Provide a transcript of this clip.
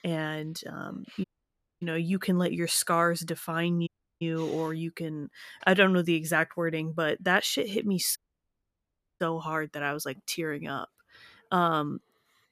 And, um, you know, you can let your scars define you, or you can. I don't know the exact wording, but that shit hit me so hard that I was like tearing up. Um,